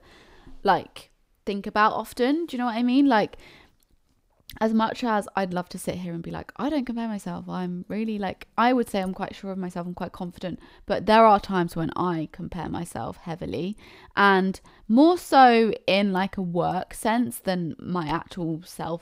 like think about often do you know what i mean like as much as i'd love to sit here and be like i don't compare myself i'm really like i would say i'm quite sure of myself i'm quite confident but there are times when i compare myself heavily and more so in like a work sense than my actual